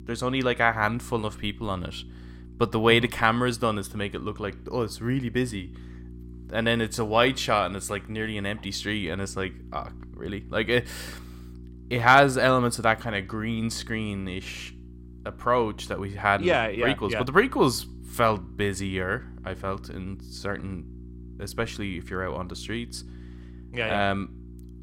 there's only like a handful of people on it. But the way the camera's done is to make it look like oh it's really busy. And then it's a wide shot and it's like nearly an empty street and it's like ah oh, really like it it has elements of that kind of green screen ish approach that we had yeah, in the yeah, prequels, yeah But the prequels felt busier, I felt, in certain especially if you're out on the streets. Yeah,